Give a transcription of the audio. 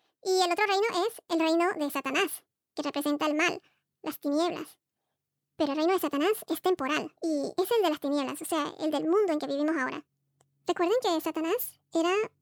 Y el otro reino es el reino de Satanás, que representa el mal, las tinieblas pero el reino de Satanás es temporal y es el de las tinieblas, o sea, el del mundo en que vivimos ahora. Recuerden que Satanás era